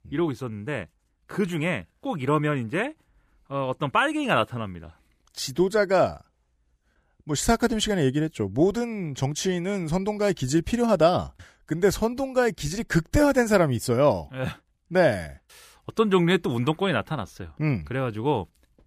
이러고 있었는데 그중에 꼭 이러면 이제 어 어떤 빨갱이가 나타납니다 지도자가 뭐시작하미 시간에 얘기를 했죠 모든 정치인은 선동가의 기질 필요하다 근데 선동가의 기질이 극대화된 사람이 있어요 에. 네 어떤 종류의 또 운동권이 나타났어요 응. 그래가지고